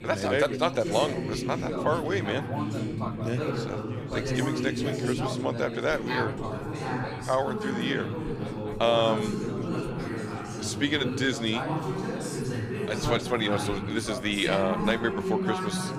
but that's yeah, not that's not that long. That's not that far away, man. Yeah, so uh, Thanksgiving's next week. Christmas a month after that. We are powering through the year um, speaking of disney it's, it's funny you know so this is the uh, nightmare before christmas